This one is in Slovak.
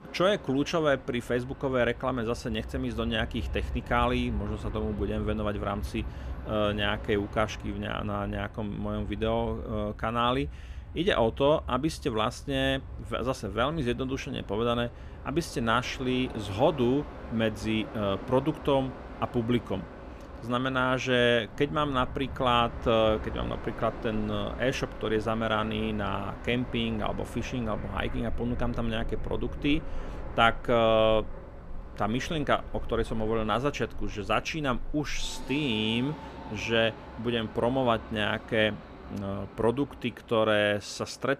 čo je kľúčové pri facebookovej reklame, zase nechcem ísť do nejakých technikálí, možno sa tomu budem venovať v rámci uh, nejakej ukážky v, na, na nejakom mojom videokanáli. Ide o to, aby ste vlastne, zase veľmi zjednodušene povedané, aby ste našli zhodu medzi produktom a publikom. To znamená, že keď mám napríklad, keď mám napríklad ten e-shop, ktorý je zameraný na camping, alebo fishing, alebo hiking a ponúkam tam nejaké produkty, tak tá myšlienka, o ktorej som hovoril na začiatku, že začínam už s tým, že budem promovať nejaké, produkty, ktoré sa